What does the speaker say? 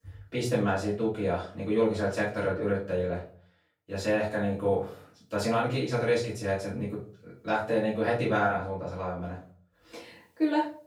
pistemäisiä tukia niin julkiselta sektorilta yrittäjille – ja se ehkä, niin kuin, tai siinä on ainakin isot riskit siihen, että se niin kuin lähtee niin kuin heti väärään suuntaan se laiva menee. Kyllä,